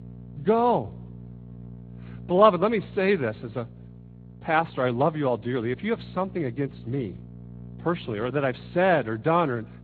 Go. Beloved, let me say this as a pastor, I love you all dearly. If you have something against me personally, or that I've said or done or